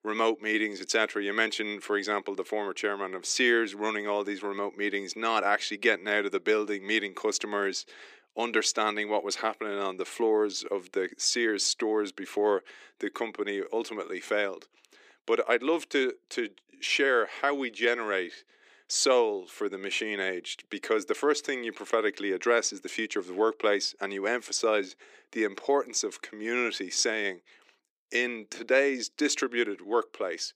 remote meetings etc you mentioned for example the former chairman of Sears running all these remote meetings not actually getting out of the building meeting customers understanding what was happening on the floors of the Sears stores before the company ultimately failed but i'd love to to share how we generate Soul for the machine aged, because the first thing you prophetically address is the future of the workplace, and you emphasize the importance of community, saying, in today's distributed workplace,